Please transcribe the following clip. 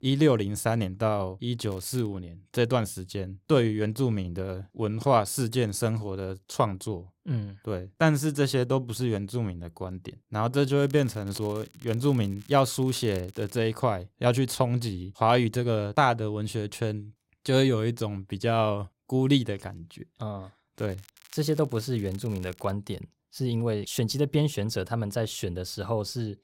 一六零三年到一九四五年这段时间对于原住民的文化、事件、生活的创作，嗯，对。但是这些都不是原住民的观点，然后这就会变成说，原住民要书写的这一块要去冲击华语这个大的文学圈，就会有一种比较孤立的感觉。嗯，对，这些都不是原住民的观点。是因为选集的编选者他们在选的时候是